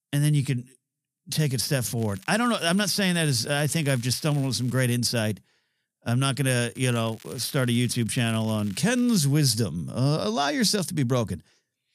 and then you can Take a step forward. I don't know. I'm not saying that is. I think I've just stumbled on some great insight. I'm not going to, you know, start a YouTube channel on Ken's wisdom. Uh, allow yourself to be broken.